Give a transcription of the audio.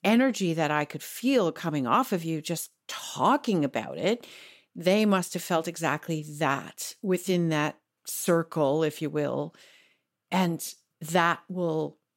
energy that I could feel coming off of you just talking about it, they must have felt exactly that within that circle, if you will. And that will